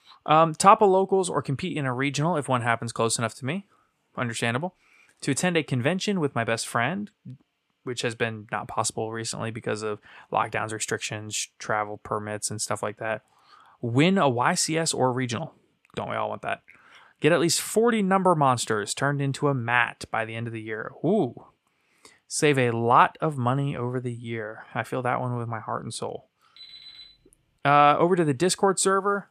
Um, top of locals or compete in a regional if one happens close enough to me. Understandable. To attend a convention with my best friend, which has been not possible recently because of lockdowns, restrictions, travel permits, and stuff like that. Win a YCS or regional. Don't we all want that? Get at least 40 number monsters turned into a mat by the end of the year. Ooh. Save a lot of money over the year. I feel that one with my heart and soul. Uh, over to the Discord server.